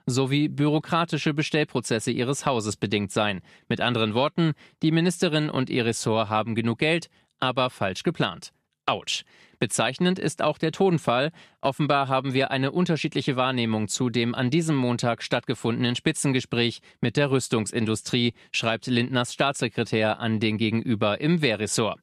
sowie bürokratische Bestellprozesse ihres Bedingt sein. Mit anderen Worten, die Ministerin und ihr Ressort haben genug Geld, aber falsch geplant. Autsch! Bezeichnend ist auch der Tonfall. Offenbar haben wir eine unterschiedliche Wahrnehmung zu dem an diesem Montag stattgefundenen Spitzengespräch mit der Rüstungsindustrie, schreibt Lindners Staatssekretär an den Gegenüber im Wehrressort.